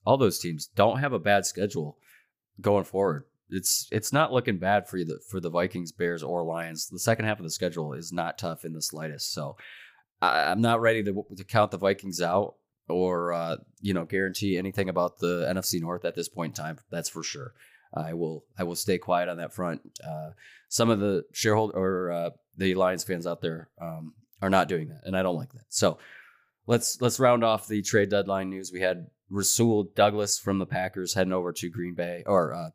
all those teams, don't have a bad schedule going forward. It's it's not looking bad for the for the Vikings, Bears, or Lions. The second half of the schedule is not tough in the slightest. So I, I'm not ready to, to count the Vikings out or uh, you know guarantee anything about the NFC North at this point in time. That's for sure. I will I will stay quiet on that front. Uh, some of the shareholder or uh, the Lions fans out there um, are not doing that, and I don't like that. So. Let's let's round off the trade deadline news. We had Rasul Douglas from the Packers heading over to Green Bay or